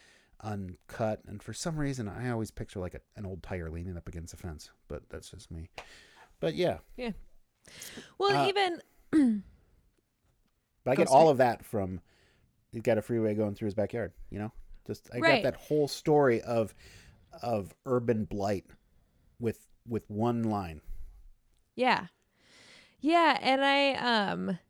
uncut and for some reason i always picture like a, an old tire leaning up against the fence but that's just me but yeah yeah well uh, even but i get all straight. of that from he's got a freeway going through his backyard you know just I right. got that whole story of of urban blight with with one line yeah yeah and I um